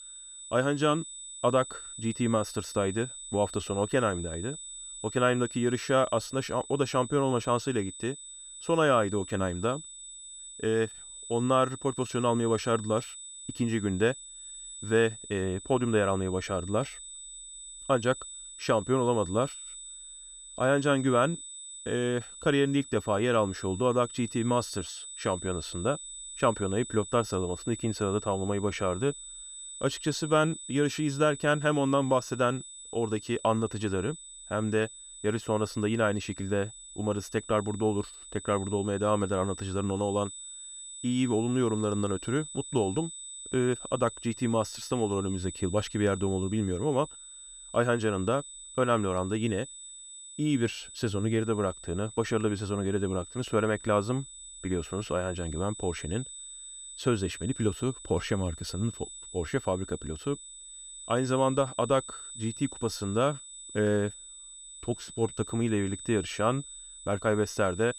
Ayhancan, Can Adak GT Masters'daydı. Bu hafta sonu Okenheim'daydı. Okenheim'daki yarışa aslında şa- o da şampiyon olma şansıyla gitti. Son ayağıydı Okenheim'da. Ee, onlar pole pozisyonu almayı başardılar ikinci günde ve e, podyumda yer almaya başardılar. Ancak şampiyon olamadılar. Ayancan Güven e, ee, kariyerinde ilk defa yer almış olduğu Adak GT Masters şampiyonasında. Şampiyonayı pilotlar sıralamasında ikinci sırada tamamlamayı başardı. Açıkçası ben yarışı izlerken hem ondan bahseden oradaki anlatıcıları hem de yarış sonrasında yine aynı şekilde umarız tekrar burada olur, tekrar burada olmaya devam eder anlatıcıların ona olan iyi ve olumlu yorumlarından ötürü mutlu oldum. Ee, Adak GT Masters'da mı olur önümüzdeki yıl? Başka bir yerde mi olur bilmiyorum ama Ayhan Can'ın da önemli oranda yine İyi bir sezonu geride bıraktığını Başarılı bir sezonu geride bıraktığını söylemek lazım Biliyorsunuz Ayhan Can Güven Porsche'nin Sözleşmeli pilotu Porsche markasının Porsche fabrika pilotu Aynı zamanda Adak GT kupasında e, Toksport takımı ile birlikte yarışan Berkay Bester de